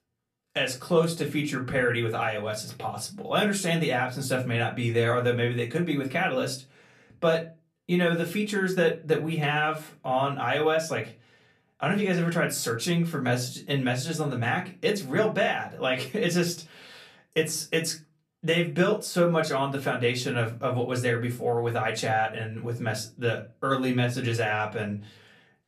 as close to feature parity with iOS as possible. I understand the apps and stuff may not be there, although maybe they could be with Catalyst. but you know the features that that we have on iOS, like I don't know if you guys ever tried searching for message in messages on the Mac. It's real bad. like it's just it's it's they've built so much on the foundation of of what was there before with iChat and with mes- the early messages app and